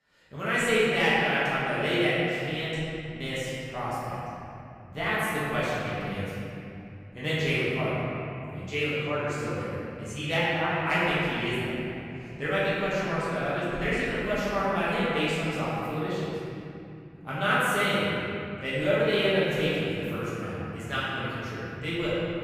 And when I say that guy, I'm talking about they that can't miss prospect. That's the question you have to answer. And then Jalen Carter. I mean, if Jalen Carter's still there, is he that guy? I think he is that guy. There might be question marks about others, but there's even a question mark about him based on his off the field issues. I'm not saying that whoever they end up taking in the first round is not going to contribute. They will.